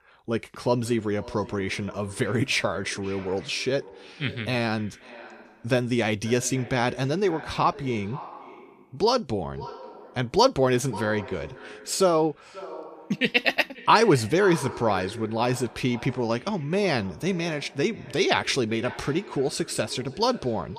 Like clumsy reappropriation of very charged real world shit, mm-hmm. and then the idea seemed bad, and then they were copying Bloodborne, and Bloodborne isn't very good, so. I was very surprised when Lies of P people were like, "Oh man, they managed! They they actually made a pretty cool successor to Bloodborne."